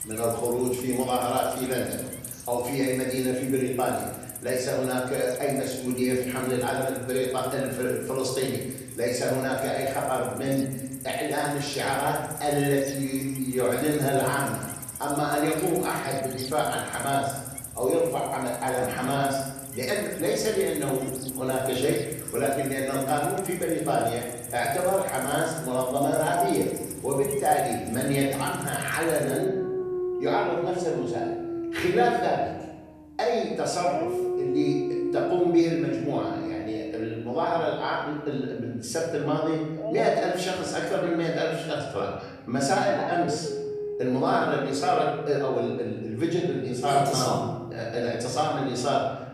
من الخروج في مظاهرات في لندن أو في أي مدينة في بريطانيا ليس هناك أي مسؤولية في حمل العلم الفلسطيني ليس هناك أي خطر من إعلان الشعارات التي يعلنها العامة أما أن يقوم أحد بالدفاع عن حماس أو يرفع علم حماس لأن... ليس لأنه هناك شيء ولكن لأن القانون في بريطانيا اعتبر حماس منظمة إرهابية وبالتالي من يدعمها علنا يعرض نفسه المسألة خلاف ذلك أي تصرف اللي تقوم به المجموعة يعني المظاهرة العام السبت الماضي مئة ألف شخص أكثر من مئة ألف شخص طلع مساء الأمس المظاهرة اللي صارت أو الفجل اللي صار الاعتصام اللي صار